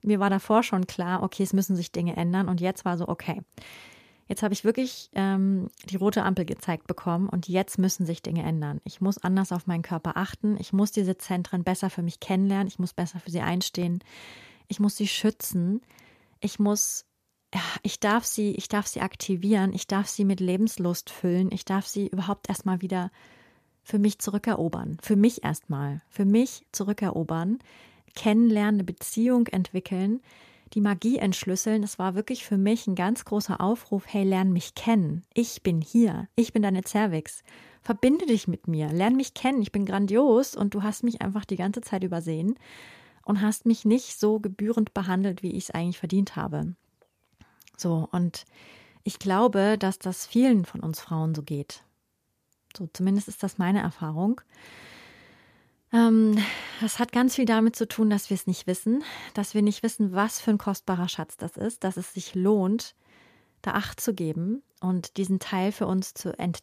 Mir war davor schon klar, okay, es müssen sich Dinge ändern. Und jetzt war so, okay. Jetzt habe ich wirklich ähm, die rote Ampel gezeigt bekommen. Und jetzt müssen sich Dinge ändern. Ich muss anders auf meinen Körper achten. Ich muss diese Zentren besser für mich kennenlernen. Ich muss besser für sie einstehen. Ich muss sie schützen. Ich muss. Ich darf sie, ich darf sie aktivieren. Ich darf sie mit Lebenslust füllen. Ich darf sie überhaupt erstmal wieder für mich zurückerobern. Für mich erstmal. Für mich zurückerobern. Kennenlernende Beziehung entwickeln. Die Magie entschlüsseln. Das war wirklich für mich ein ganz großer Aufruf. Hey, lern mich kennen. Ich bin hier. Ich bin deine Zervix. Verbinde dich mit mir. Lern mich kennen. Ich bin grandios und du hast mich einfach die ganze Zeit übersehen und hast mich nicht so gebührend behandelt, wie ich es eigentlich verdient habe. So, und ich glaube, dass das vielen von uns Frauen so geht. So, zumindest ist das meine Erfahrung. Es ähm, hat ganz viel damit zu tun, dass wir es nicht wissen, dass wir nicht wissen, was für ein kostbarer Schatz das ist, dass es sich lohnt, da Acht zu geben und diesen Teil für uns zu